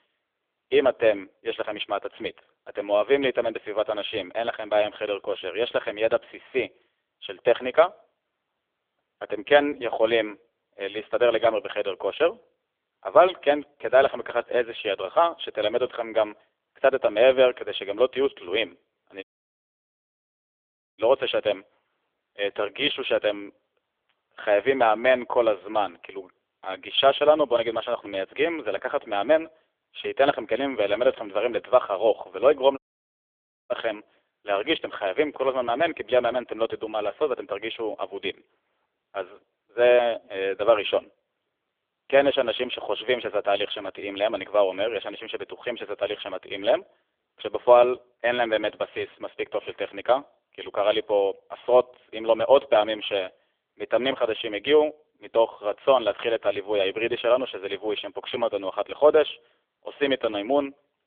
אם אתם, יש לכם משמעת עצמית, אתם אוהבים להתאמן בסביבת אנשים, אין לכם בעיה עם חדר כושר, יש לכם ידע בסיסי של טכניקה, אתם כן יכולים להסתדר לגמרי בחדר כושר, אבל כן כדאי לכם לקחת איזושהי הדרכה שתלמד אתכם גם קצת את המעבר, כדי שגם לא תהיו תלויים. אני לא רוצה שאתם תרגישו שאתם חייבים מאמן כל הזמן. כאילו, הגישה שלנו, בואו נגיד מה שאנחנו מייצגים, זה לקחת מאמן. שייתן לכם כלים וללמד אתכם דברים לטווח ארוך, ולא יגרום לכם להרגיש שאתם חייבים כל הזמן מאמן, כי בלי המאמן אתם לא תדעו מה לעשות ואתם תרגישו אבודים. אז זה דבר ראשון. כן, יש אנשים שחושבים שזה התהליך שמתאים להם, אני כבר אומר, יש אנשים שבטוחים שזה התהליך שמתאים להם, כשבפועל אין להם באמת בסיס מספיק טוב של טכניקה. כאילו, קרה לי פה עשרות, אם לא מאות פעמים שמתאמנים חדשים הגיעו, מתוך רצון להתחיל את הליווי ההיברידי שלנו, שזה ליווי שהם פ עושים איתנו אימון,